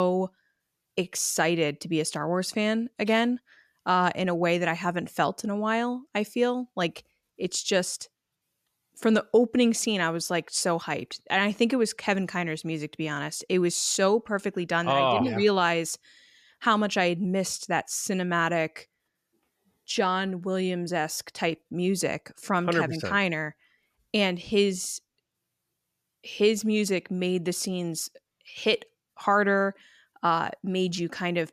excited to be a Star Wars fan again. Uh, in a way that I haven't felt in a while, I feel like it's just from the opening scene, I was like so hyped, and I think it was Kevin Kiner's music. To be honest, it was so perfectly done that oh, I didn't yeah. realize how much I had missed that cinematic John Williams esque type music from 100%. Kevin Kiner, and his his music made the scenes hit harder, uh, made you kind of